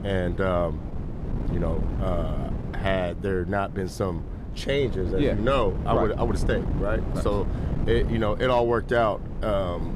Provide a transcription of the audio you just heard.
And um you know uh, had there not been some changes as yeah. you know I right. would I would have stayed right Fast. so it, you know it all worked out um,